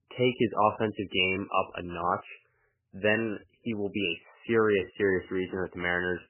Take his offensive game up a notch, then he will be a serious, serious reason that the Mariners